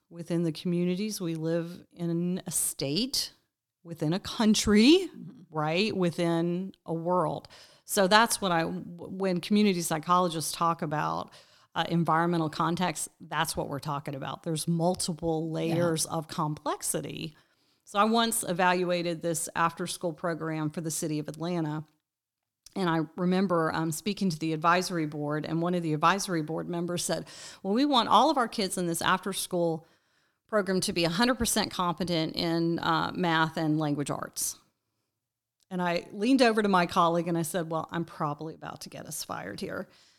within the communities we live in, a state, within a country, mm-hmm. right? Within a world. So that's what I, when community psychologists talk about uh, environmental context, that's what we're talking about. There's multiple layers yeah. of complexity. So, I once evaluated this after school program for the city of Atlanta. And I remember um, speaking to the advisory board, and one of the advisory board members said, Well, we want all of our kids in this after school program to be 100% competent in uh, math and language arts. And I leaned over to my colleague and I said, Well, I'm probably about to get us fired here.